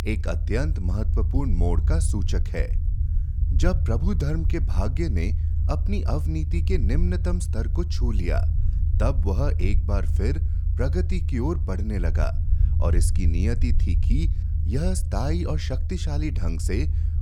एक अत्यंत महत्वपूर्ण मोड़ का सूचक है जब प्रभु धर्म के भाग्य ने अपनी अवनीति के निम्नतम स्तर को छू लिया तब वह एक बार फिर प्रगति की ओर बढ़ने लगा और इसकी नियति थी कि यह स्थायी और शक्तिशाली ढंग से